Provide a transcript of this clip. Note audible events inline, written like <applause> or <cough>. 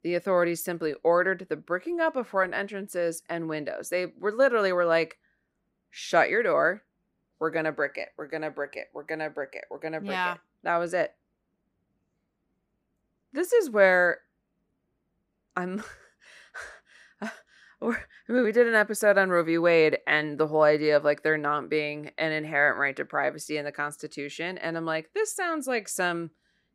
The authorities simply ordered the bricking up of front entrances and windows. They were literally were like, shut your door. We're gonna brick it. We're gonna brick it. We're gonna brick it. We're gonna brick yeah. it. That was it. This is where I'm <laughs> I mean, we did an episode on Roe v. Wade and the whole idea of like there not being an inherent right to privacy in the Constitution. And I'm like, this sounds like some,